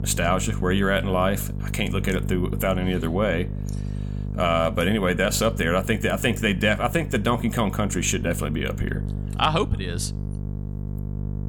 Where you're at in life, I can't look at it through, without any other way. Uh, but anyway, that's up there. I think they, I think they def, I think the Donkey Kong Country should definitely be up here. I hope it is.